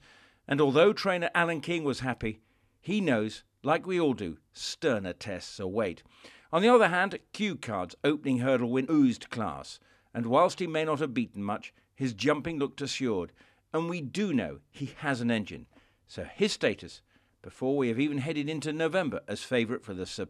and although trainer Alan King was happy, he knows, like we all do, sterner tests await. On the other hand, Q Card's opening hurdle win oozed class, and whilst he may not have beaten much, his jumping looked assured, and we do know he has an engine, so his status, before we have even headed into November as favourite for the